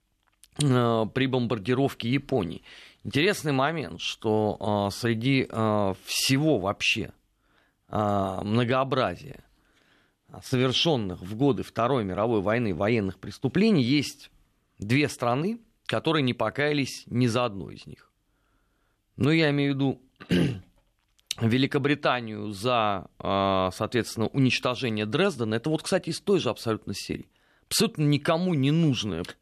при бомбардировке Японии. Интересный момент, что а, среди а, всего вообще а, многообразия совершенных в годы Второй мировой войны военных преступлений есть две страны, которые не покаялись ни за одной из них. Ну, я имею в виду Великобританию за, а, соответственно, уничтожение Дрездена. Это вот, кстати, из той же абсолютно серии. Абсолютно никому не нужная.